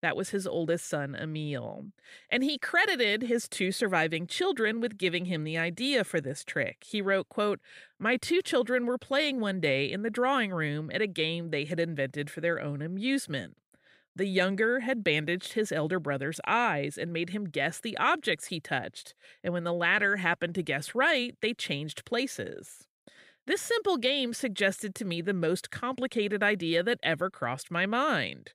That was his oldest son, Emile. And he credited his two surviving children with giving him the idea for this trick. He wrote, quote, "'My two children were playing one day in the drawing room "'at a game they had invented for their own amusement. "'The younger had bandaged his elder brother's eyes "'and made him guess the objects he touched, "'and when the latter happened to guess right, "'they changed places.'" this simple game suggested to me the most complicated idea that ever crossed my mind